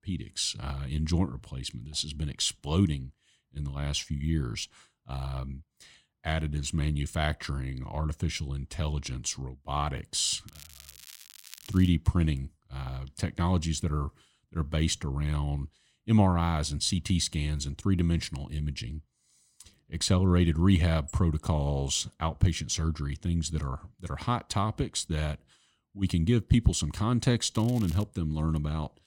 uh, in joint replacement. This has been exploding in the last few years. Um, additives manufacturing artificial intelligence robotics uh, 3d printing uh, technologies that are, that are based around mris and ct scans and three-dimensional imaging accelerated rehab protocols outpatient surgery things that are, that are hot topics that we can give people some context on and help them learn about